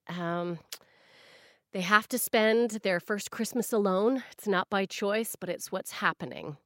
they have to spend their first Christmas alone. It's not by choice, but it's what's happening.